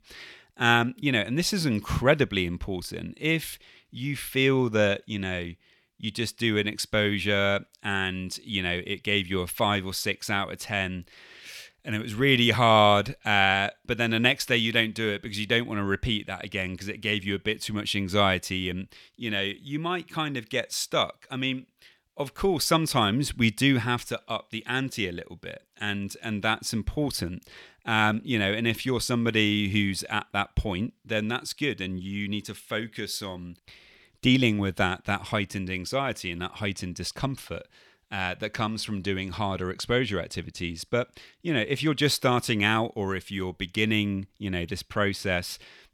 um, you know and this is incredibly important if you feel that you know you just do an exposure and you know it gave you a five or six out of ten and it was really hard uh, but then the next day you don't do it because you don't want to repeat that again because it gave you a bit too much anxiety and you know you might kind of get stuck i mean of course sometimes we do have to up the ante a little bit and and that's important um, you know and if you're somebody who's at that point then that's good and you need to focus on dealing with that that heightened anxiety and that heightened discomfort uh, that comes from doing harder exposure activities but you know if you're just starting out or if you're beginning you know this process